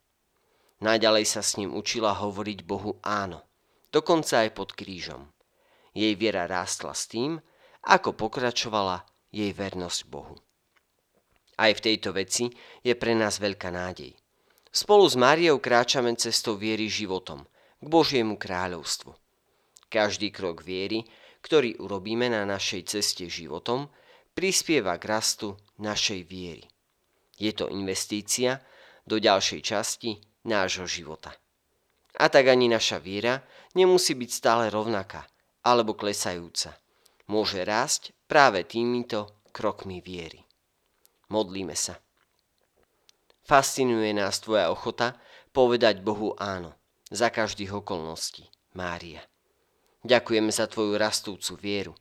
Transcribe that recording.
Naďalej sa s ním učila hovoriť Bohu áno, dokonca aj pod krížom. Jej viera rástla s tým, ako pokračovala jej vernosť Bohu. Aj v tejto veci je pre nás veľká nádej. Spolu s Máriou kráčame cestou viery životom, k Božiemu kráľovstvu. Každý krok viery, ktorý urobíme na našej ceste životom, prispieva k rastu našej viery. Je to investícia, do ďalšej časti nášho života. A tak ani naša viera nemusí byť stále rovnaká alebo klesajúca. Môže rásť práve týmito krokmi viery. Modlíme sa. Fascinuje nás tvoja ochota povedať Bohu áno, za každých okolností. Mária, ďakujeme za tvoju rastúcu vieru.